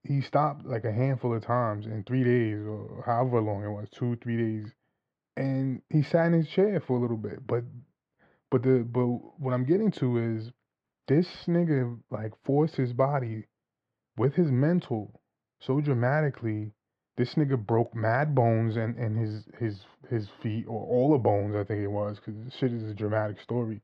he stopped like a handful of times in three days or however long it was two three days, and he sat in his chair for a little bit. But but the but what I'm getting to is this nigga like forced his body with his mental so dramatically. This nigga broke mad bones and in, in his his his feet or all the bones I think it was because shit is a dramatic story.